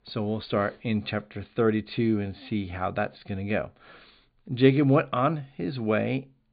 So we'll start in chapter 32 and see how that's going to go. Jacob went on his way